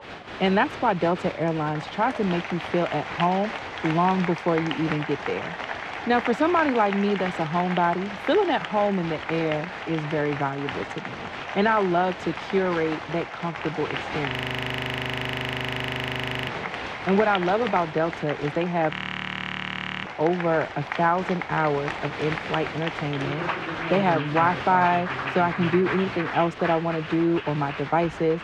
and that's why delta airlines tries to make you feel at home long before you even get there now for somebody like me that's a homebody feeling at home in the air is very valuable to me and i love to curate that comfortable experience and what i love about delta is they have over a thousand hours of in-flight entertainment they have wi-fi so i can do anything else that i want to do on my devices